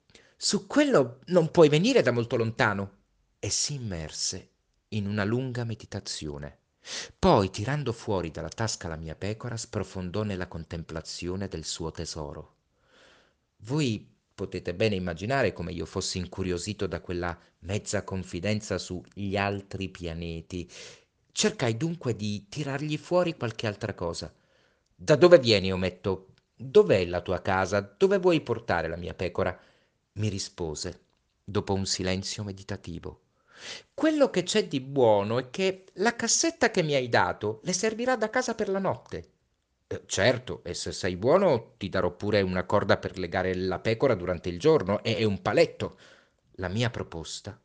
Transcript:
su quello non puoi venire da molto lontano. E si immerse in una lunga meditazione. Poi tirando fuori dalla tasca la mia pecora sprofondò nella contemplazione del suo tesoro. Voi potete bene immaginare come io fossi incuriosito da quella mezza confidenza sugli altri pianeti. Cercai dunque di tirargli fuori qualche altra cosa. Da dove vieni, ometto? Dov'è la tua casa? Dove vuoi portare la mia pecora? mi rispose, dopo un silenzio meditativo. Quello che c'è di buono è che la cassetta che mi hai dato le servirà da casa per la notte. Certo, e se sei buono ti darò pure una corda per legare la pecora durante il giorno e un paletto. La mia proposta